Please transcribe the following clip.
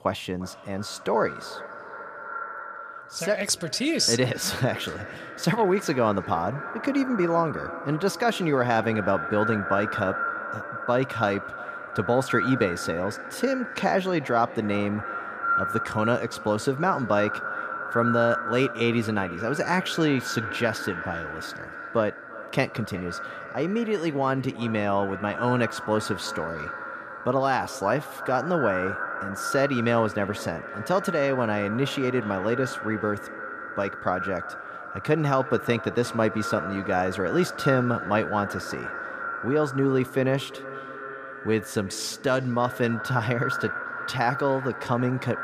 and stories. So, our expertise. It is, actually. Several yeah. weeks ago on the pod, it could even be longer. In a discussion you were having about building bike up. Bike hype to bolster eBay sales, Tim casually dropped the name of the Kona Explosive Mountain Bike from the late 80s and 90s. I was actually suggested by a listener, but Kent continues I immediately wanted to email with my own explosive story, but alas, life got in the way and said email was never sent. Until today, when I initiated my latest rebirth bike project, I couldn't help but think that this might be something you guys, or at least Tim, might want to see. Wheels newly finished with some stud muffin tires to tackle the coming